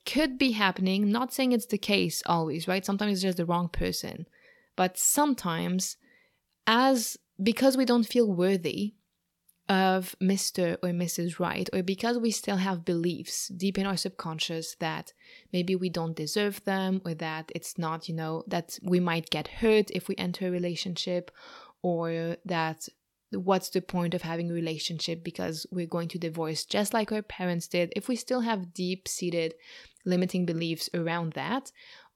could be happening, not saying it's the case always, right? Sometimes it's just the wrong person, but sometimes, as because we don't feel worthy of Mr. or Mrs. Right, or because we still have beliefs deep in our subconscious that maybe we don't deserve them, or that it's not, you know, that we might get hurt if we enter a relationship, or that. What's the point of having a relationship because we're going to divorce just like our parents did? If we still have deep seated limiting beliefs around that,